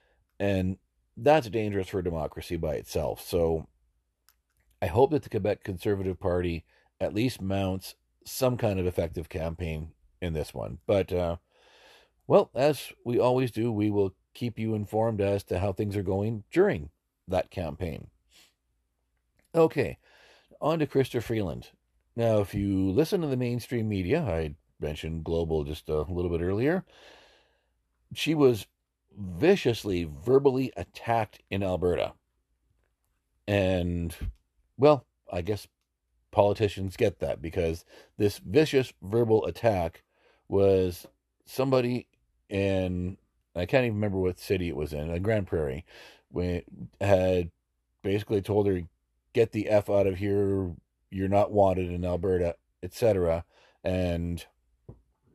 and that's dangerous for democracy by itself so i hope that the quebec conservative party at least mounts some kind of effective campaign in this one but uh, well as we always do we will keep you informed as to how things are going during that campaign okay on to christopher freeland now if you listen to the mainstream media i mentioned global just a little bit earlier she was viciously verbally attacked in alberta and well i guess politicians get that because this vicious verbal attack was somebody in i can't even remember what city it was in a grand prairie when had basically told her get the f out of here you're not wanted in Alberta, et cetera. And